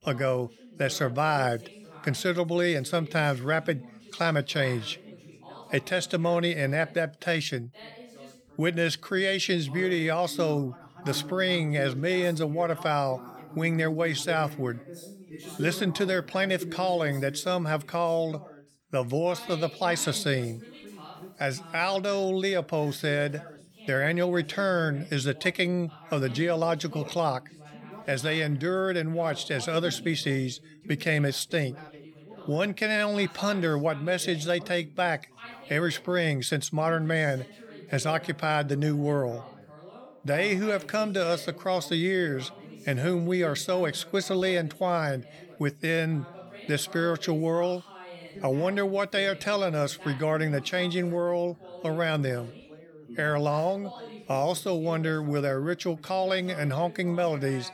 ago that survived considerably and sometimes rapid climate change, a testimony and adaptation. Witness creation's beauty also the spring as millions of waterfowl wing their way southward. Listen to their plaintive calling that some have called the voice of the Pleistocene. As Aldo Leopold said, their annual return is the ticking of the geological clock as they endured and watched as other species became extinct one can only ponder what message they take back every spring since modern man has occupied the new world they who have come to us across the years and whom we are so exquisitely entwined within the spiritual world i wonder what they are telling us regarding the changing world around them. Ere long, I also wonder will our ritual calling and honking melodies